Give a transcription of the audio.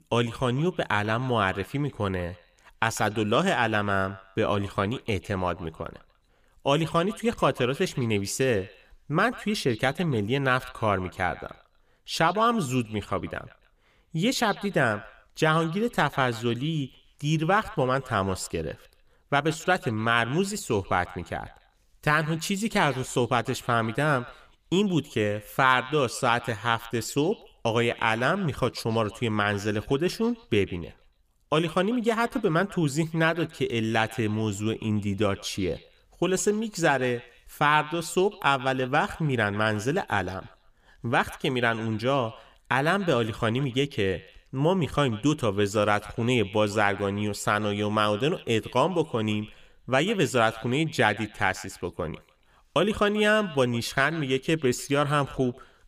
آلیخانی رو به علم معرفی میکنه اسدالله علمم به آلیخانی اعتماد میکنه آلیخانی توی خاطراتش مینویسه من توی شرکت ملی نفت کار میکردم شبا هم زود میخوابیدم یه شب دیدم جهانگیر تفضلی دیر وقت با من تماس گرفت و به صورت مرموزی صحبت میکرد تنها چیزی که از اون صحبتش فهمیدم این بود که فردا ساعت هفت صبح آقای علم میخواد شما رو توی منزل خودشون ببینه آلی خانی میگه حتی به من توضیح نداد که علت موضوع این دیدار چیه خلاصه میگذره فردا صبح اول وقت میرن منزل علم وقتی که میرن اونجا علم به آلی خانی میگه که ما میخوایم دو تا وزارت خونه بازرگانی و صنایع و معدن رو ادغام بکنیم و یه وزارت خونه جدید تأسیس بکنیم آلی خانی هم با نیشخند میگه که بسیار هم خوب